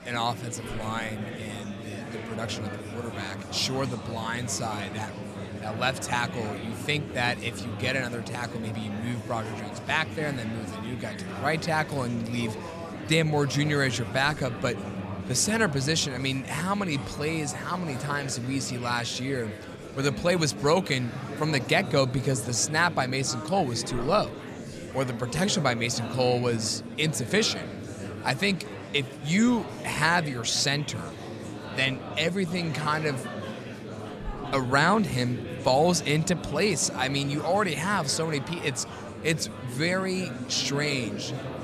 an offensive line and the, the production of the quarterback. Sure, the blind side, that. That left tackle, you think that if you get another tackle, maybe you move Roger Jones back there and then move the new guy to the right tackle and leave Dan Moore Jr. as your backup. But the center position, I mean, how many plays, how many times did we see last year where the play was broken from the get go because the snap by Mason Cole was too low or the protection by Mason Cole was insufficient? I think if you have your center, then everything kind of around him falls into place i mean you already have so many people. it's it's very strange